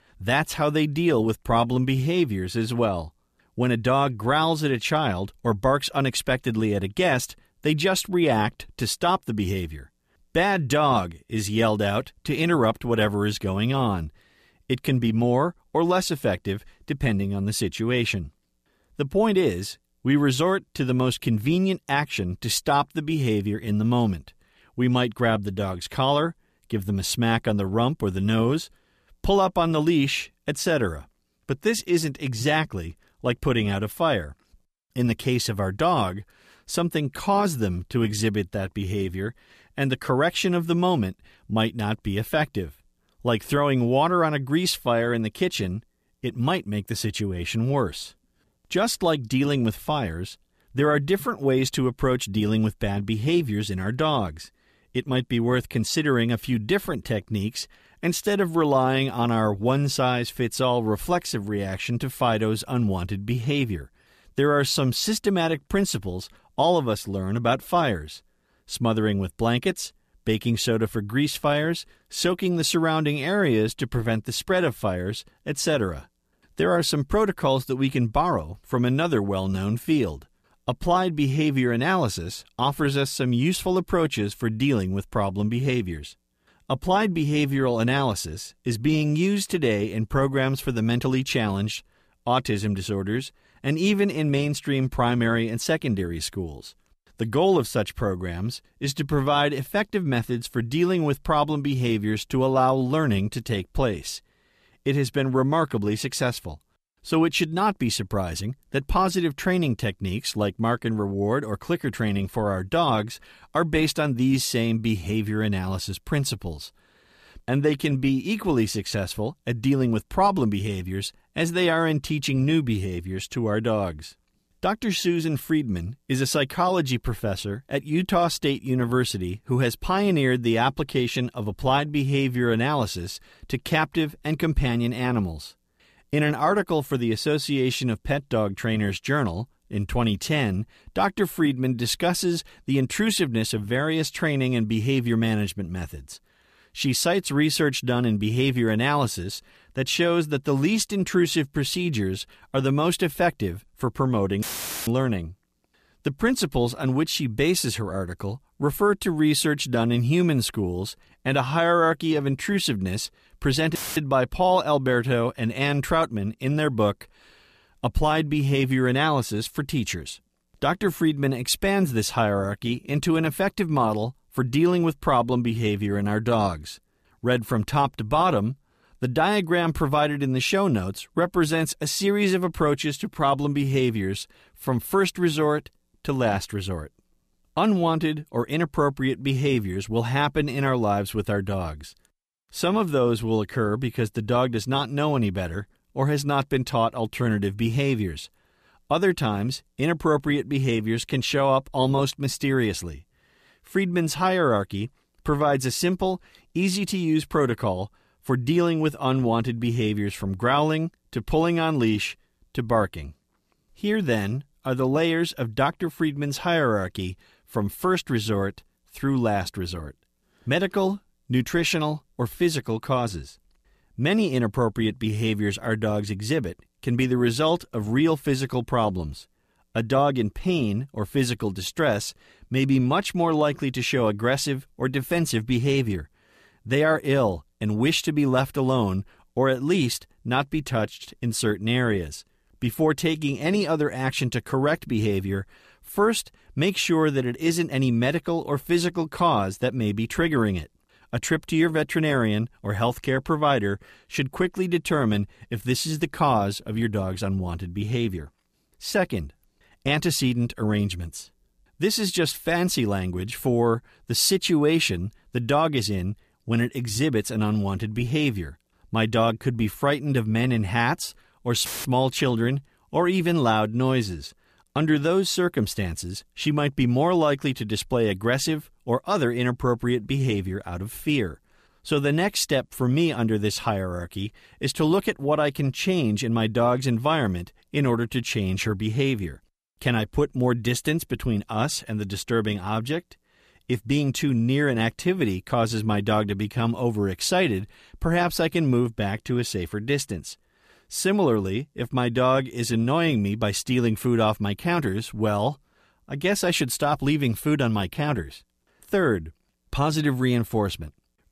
that's how they deal with problem behaviors as well. When a dog growls at a child or barks unexpectedly at a guest, they just react to stop the behavior. Bad dog is yelled out to interrupt whatever is going on. It can be more or less effective depending on the situation. The point is, we resort to the most convenient action to stop the behavior in the moment. We might grab the dog's collar. Give them a smack on the rump or the nose, pull up on the leash, etc. But this isn't exactly like putting out a fire. In the case of our dog, something caused them to exhibit that behavior, and the correction of the moment might not be effective. Like throwing water on a grease fire in the kitchen, it might make the situation worse. Just like dealing with fires, there are different ways to approach dealing with bad behaviors in our dogs. It might be worth considering a few different techniques instead of relying on our one size fits all reflexive reaction to Fido's unwanted behavior. There are some systematic principles all of us learn about fires smothering with blankets, baking soda for grease fires, soaking the surrounding areas to prevent the spread of fires, etc. There are some protocols that we can borrow from another well known field. Applied behavior analysis offers us some useful approaches for dealing with problem behaviors. Applied behavioral analysis is being used today in programs for the mentally challenged, autism disorders, and even in mainstream primary and secondary schools. The goal of such programs is to provide effective methods for dealing with problem behaviors to allow learning to take place. It has been remarkably successful. So it should not be surprising that positive training techniques like mark and reward or clicker training for our dogs are based on these same behavior analysis principles. And they can be equally successful at dealing with problem behaviors as they are in teaching new behaviors to our dogs. Dr. Susan Friedman is a psychology professor at Utah State University who has pioneered the application of applied behavior analysis to captive and companion animals. In an article for the Association of Pet Dog Trainers Journal in 2010, Dr. Friedman discusses the intrusiveness of various training and behavior management methods. She cites research done in behavior analysis that shows that the least intrusive procedures are the most effective for promoting learning the principles on which she bases her article refer to research done in human schools and a hierarchy of intrusiveness presented by paul alberto and anne troutman in their book applied behavior analysis for teachers dr friedman expands this hierarchy into an effective model for dealing with problem behavior in our dogs read from top to bottom the diagram provided in the show notes represents a series of approaches to problem behaviors from first resort to last resort. Unwanted or inappropriate behaviors will happen in our lives with our dogs. Some of those will occur because the dog does not know any better or has not been taught alternative behaviors. Other times, inappropriate behaviors can show up almost mysteriously. Friedman's hierarchy provides a simple, easy to use protocol for dealing with unwanted behaviors from growling to pulling on leash to barking. Here then, are the layers of Dr. Friedman's hierarchy from first resort through last resort? Medical, nutritional, or physical causes. Many inappropriate behaviors our dogs exhibit can be the result of real physical problems. A dog in pain or physical distress may be much more likely to show aggressive or defensive behavior. They are ill and wish to be left alone or at least not be touched in certain areas. Before taking any other action to correct behavior, first, make sure that it isn't any medical or physical cause that may be triggering it. A trip to your veterinarian or health provider should quickly determine if this is the cause of your dog's unwanted behavior. Second, antecedent arrangements. This is just fancy language for the situation the dog is in when it exhibits an unwanted behavior. My dog could be frightened of men in hats, or small children, or even loud noises. Under those circumstances, she might be more likely to display aggressive or other inappropriate behavior out of fear. So, the next step for me under this hierarchy is to look at what I can change in my dog's environment in order to change her behavior. Can I put more distance between us and the disturbing object? If being too near an activity causes my dog to become overexcited, perhaps I can move back to a safer distance. Similarly, if my dog is annoying me by stealing food off my counters, well, I guess I should stop leaving food on my counters. Third, positive reinforcement.